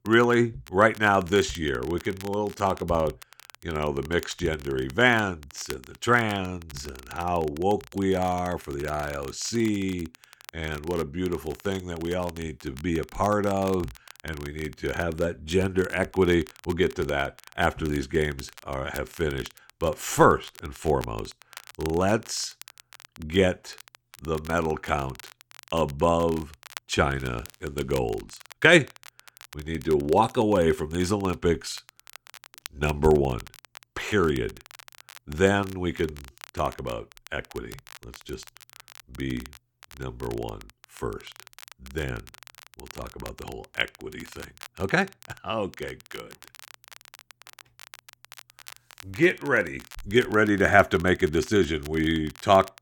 really right now this year we can we'll talk about you know the mixed gender events and the trans and how woke we are for the ioc and what a beautiful thing that we all need to be a part of and we need to have that gender equity we'll get to that after these games are have finished but first and foremost let's get the medal count above china in the golds okay we need to walk away from these olympics number 1 period then we can talk about equity let's just be number one first then we'll talk about the whole equity thing okay okay good get ready get ready to have to make a decision we